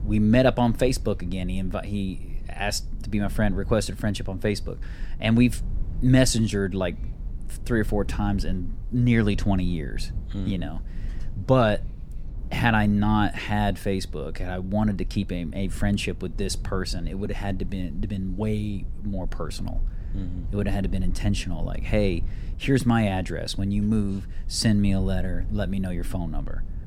we met up on facebook again he invi- he asked to be my friend requested friendship on facebook and we've messaged like three or four times in nearly 20 years mm-hmm. you know but had i not had facebook had i wanted to keep a, a friendship with this person it would have had to been been way more personal mm-hmm. it would have had to been intentional like hey here's my address when you move send me a letter let me know your phone number